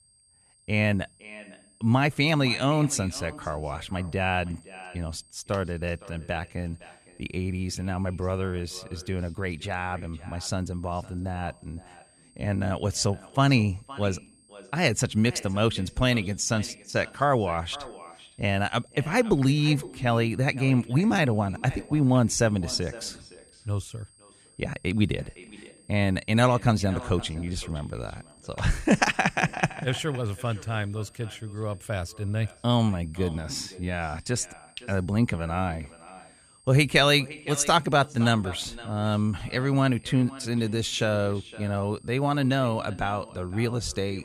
and my family owned Sunset Car Wash. My dad, you know, started it back in the '80s, and now my brother is is doing a great job, and my son's involved in that. And and uh, what's so funny was I had such mixed emotions playing against Sunset Car Wash and if i believe kelly that game we might have won i think we won 7 to 6 no sir yeah it, we did and, and that all comes down to coaching you just remember that so it sure was a fun time those kids sure grew up fast didn't they oh my goodness yeah just a blink of an eye well hey kelly let's talk about the numbers um, everyone who tunes into this show you know they want to know about the real